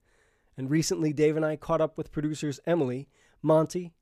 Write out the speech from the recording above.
And recently, Dave and I caught up with producers Emily, Monty,